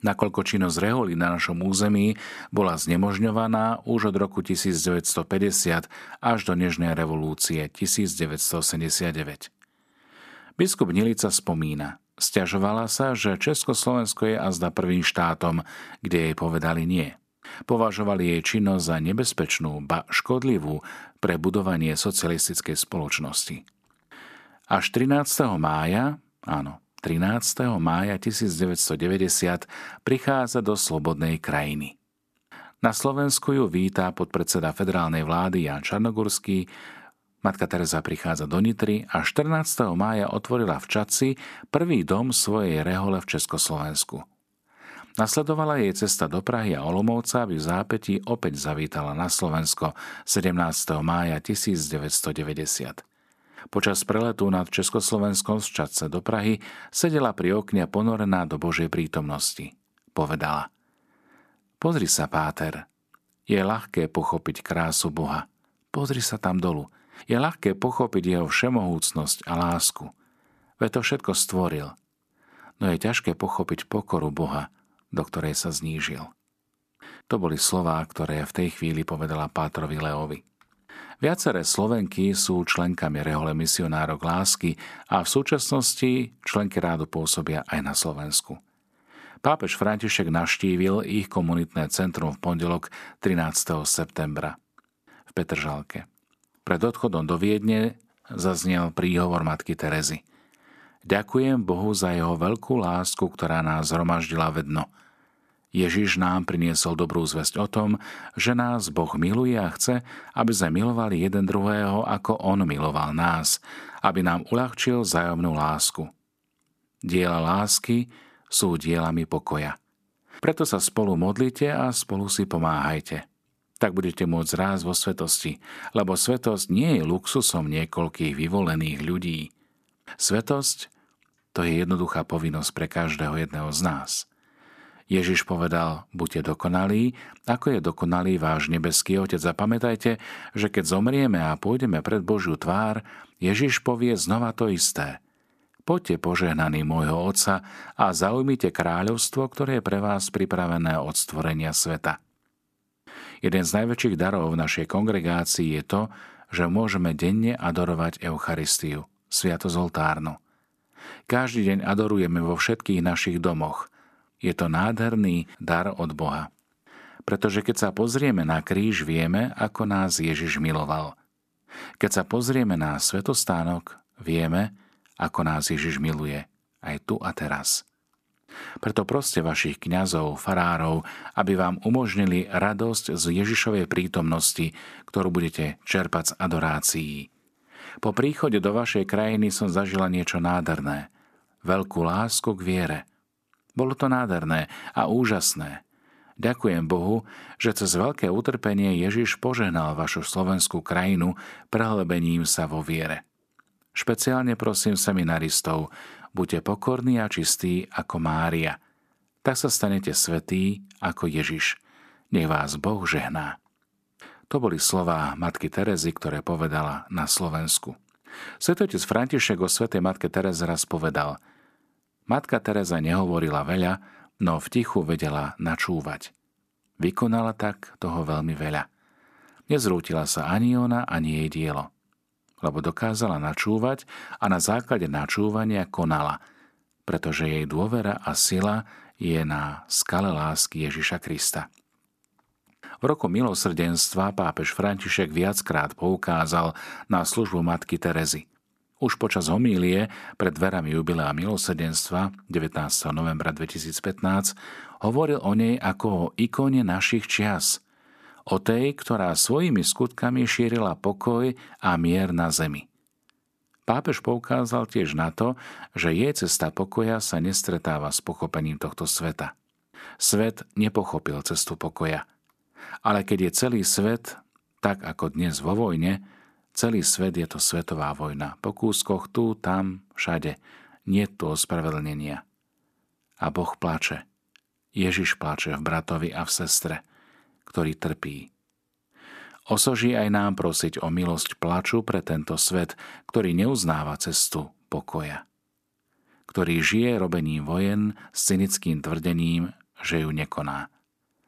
nakoľko činnosť reholi na našom území bola znemožňovaná už od roku 1950 až do dnešnej revolúcie 1989. Biskup Nilica spomína, stiažovala sa, že Československo je a zda prvým štátom, kde jej povedali nie. Považovali jej činnosť za nebezpečnú, ba škodlivú pre budovanie socialistickej spoločnosti. Až 13. mája, áno, 13. mája 1990 prichádza do Slobodnej krajiny. Na Slovensku ju vítá podpredseda federálnej vlády Jan Čarnogurský, matka Teresa prichádza do Nitry a 14. mája otvorila v Čaci prvý dom svojej rehole v Československu. Nasledovala jej cesta do Prahy a Olomovca, aby v zápetí opäť zavítala na Slovensko 17. mája 1990. Počas preletu nad Československom z do Prahy sedela pri okne ponorená do Božej prítomnosti. Povedala. Pozri sa, páter. Je ľahké pochopiť krásu Boha. Pozri sa tam dolu. Je ľahké pochopiť jeho všemohúcnosť a lásku. Ve to všetko stvoril. No je ťažké pochopiť pokoru Boha, do ktorej sa znížil. To boli slová, ktoré v tej chvíli povedala Pátrovi Leovi. Viaceré Slovenky sú členkami rehole misionárok lásky a v súčasnosti členky rádu pôsobia aj na Slovensku. Pápež František naštívil ich komunitné centrum v pondelok 13. septembra v Petržalke. Pred odchodom do Viedne zaznel príhovor matky Terezy. Ďakujem Bohu za jeho veľkú lásku, ktorá nás zhromaždila vedno, Ježiš nám priniesol dobrú zväzť o tom, že nás Boh miluje a chce, aby sme milovali jeden druhého, ako On miloval nás, aby nám uľahčil zájomnú lásku. Diela lásky sú dielami pokoja. Preto sa spolu modlite a spolu si pomáhajte. Tak budete môcť ráz vo svetosti, lebo svetosť nie je luxusom niekoľkých vyvolených ľudí. Svetosť to je jednoduchá povinnosť pre každého jedného z nás. Ježiš povedal, buďte dokonalí, ako je dokonalý váš nebeský otec. A pamätajte, že keď zomrieme a pôjdeme pred Božiu tvár, Ježiš povie znova to isté. Poďte požehnaní môjho oca a zaujmite kráľovstvo, ktoré je pre vás pripravené od stvorenia sveta. Jeden z najväčších darov v našej kongregácii je to, že môžeme denne adorovať Eucharistiu, Sviatozoltárnu. Každý deň adorujeme vo všetkých našich domoch – je to nádherný dar od Boha. Pretože keď sa pozrieme na kríž, vieme, ako nás Ježiš miloval. Keď sa pozrieme na svetostánok, vieme, ako nás Ježiš miluje. Aj tu a teraz. Preto proste vašich kňazov, farárov, aby vám umožnili radosť z Ježišovej prítomnosti, ktorú budete čerpať z adorácií. Po príchode do vašej krajiny som zažila niečo nádherné. Veľkú lásku k viere. Bolo to nádherné a úžasné. Ďakujem Bohu, že cez veľké utrpenie Ježiš požehnal vašu slovenskú krajinu prehlebením sa vo viere. Špeciálne prosím seminaristov, buďte pokorní a čistí ako Mária. Tak sa stanete svetí ako Ježiš. Nech vás Boh žehná. To boli slová Matky Terezy, ktoré povedala na Slovensku. Svetotec František o Svetej Matke Tereze raz povedal – Matka Teresa nehovorila veľa, no v tichu vedela načúvať. Vykonala tak toho veľmi veľa. Nezrútila sa ani ona, ani jej dielo. Lebo dokázala načúvať a na základe načúvania konala, pretože jej dôvera a sila je na skale lásky Ježiša Krista. V roku milosrdenstva pápež František viackrát poukázal na službu matky Terezy. Už počas homílie pred dverami jubilea milosrdenstva 19. novembra 2015 hovoril o nej ako o ikone našich čias. O tej, ktorá svojimi skutkami šírila pokoj a mier na zemi. Pápež poukázal tiež na to, že jej cesta pokoja sa nestretáva s pochopením tohto sveta. Svet nepochopil cestu pokoja. Ale keď je celý svet, tak ako dnes vo vojne, Celý svet je to svetová vojna. Po kúskoch tu, tam, všade. Nie tu ospravedlnenia. A Boh plače. Ježiš plače v bratovi a v sestre, ktorý trpí. Osoží aj nám prosiť o milosť plaču pre tento svet, ktorý neuznáva cestu pokoja. Ktorý žije robením vojen s cynickým tvrdením, že ju nekoná.